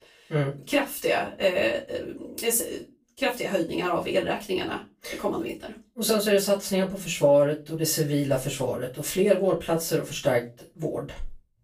kraftiga mm kraftiga höjningar av elräkningarna kommande vinter. Och sen så är det satsningar på försvaret och det civila försvaret och fler vårdplatser och förstärkt vård.